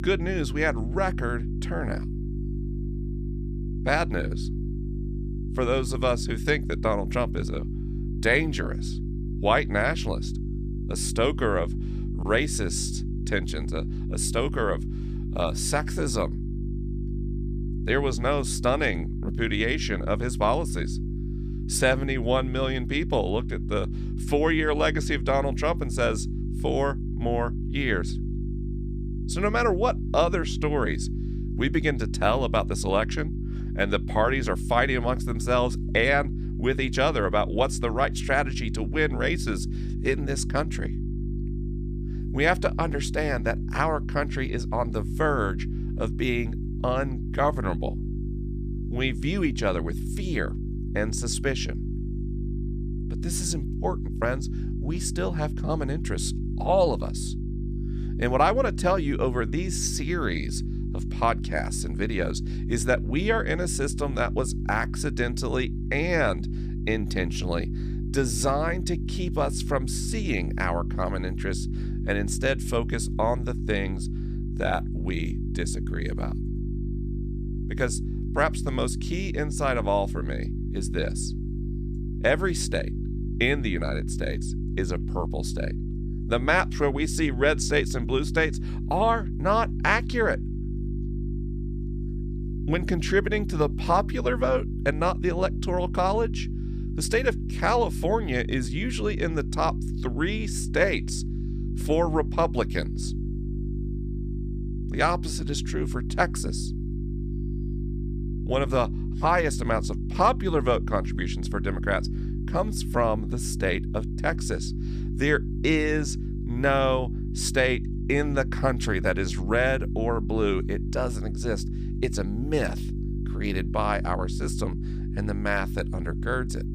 Good news, we had record turnout. Bad news, for those of us who think that donald trump is a dangerous white nationalist a stoker of racist tensions a, a stoker of uh, sexism. there was no stunning repudiation of his policies seventy one million people looked at the four year legacy of donald trump and says four more years so no matter what other stories we begin to tell about this election. And the parties are fighting amongst themselves and with each other about what's the right strategy to win races in this country. We have to understand that our country is on the verge of being ungovernable. We view each other with fear and suspicion. But this is important, friends. We still have common interests, all of us. And what I want to tell you over these series. Of podcasts and videos is that we are in a system that was accidentally and intentionally designed to keep us from seeing our common interests and instead focus on the things that we disagree about. Because perhaps the most key insight of all for me is this every state in the United States is a purple state. The maps where we see red states and blue states are not accurate. When contributing to the popular vote and not the electoral college, the state of California is usually in the top three states for Republicans. The opposite is true for Texas. One of the highest amounts of popular vote contributions for Democrats comes from the state of Texas. There is no state. In the country that is red or blue, it doesn't exist. It's a myth created by our system and the math that undergirds it.